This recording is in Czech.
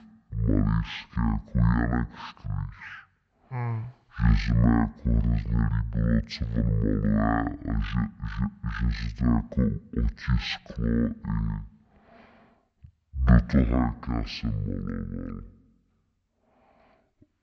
malířský jako Janek Štulíř, hmm. že se mi jako hrozně líbilo, co on maluje a že, že, že se to jako otisklo i do toho, jak já jsem maloval